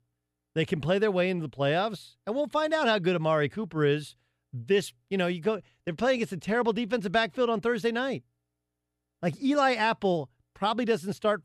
they can play their way into the playoffs and we'll find out how good amari cooper is this you know you go they're playing against a terrible defensive backfield on thursday night like eli apple probably doesn't start